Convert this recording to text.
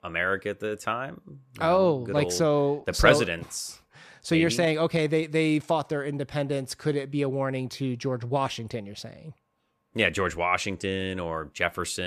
America at the time? Oh, Good like so. The presidents. So, so you're maybe. saying, okay, they, they fought their independence. Could it be a warning to George Washington, you're saying? Yeah, George Washington or